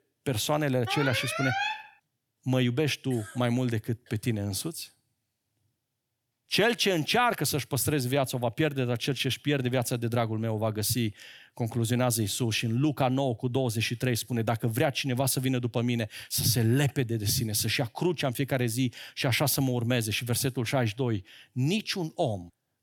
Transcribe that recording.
persoanele acelea și spune mă iubești tu mai mult decât pe tine însuți? Cel ce încearcă să-și păstreze viața o va pierde, dar cel ce își pierde viața de dragul meu o va găsi, concluzionează Isus Și în Luca 9 cu 23 spune, dacă vrea cineva să vină după mine, să se lepede de sine, să-și ia crucea în fiecare zi și așa să mă urmeze. Și versetul 62, niciun om